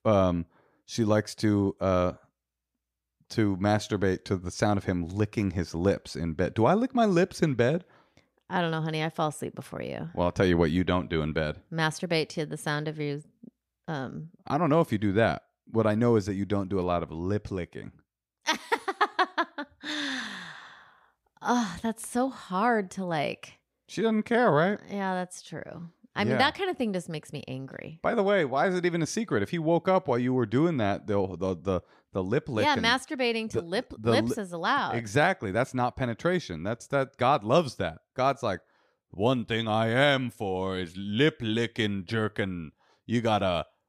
she likes to uh to masturbate to the sound of him licking his lips in bed do i lick my lips in bed i don't know honey i fall asleep before you well i'll tell you what you don't do in bed masturbate to the sound of your. Um, i don't know if you do that what i know is that you don't do a lot of lip licking oh, that's so hard to like she doesn't care right yeah that's true i yeah. mean that kind of thing just makes me angry by the way why is it even a secret if he woke up while you were doing that the the, the, the lip licking yeah and masturbating and to the, lip the lips li- is allowed exactly that's not penetration that's that god loves that god's like one thing i am for is lip licking jerking you gotta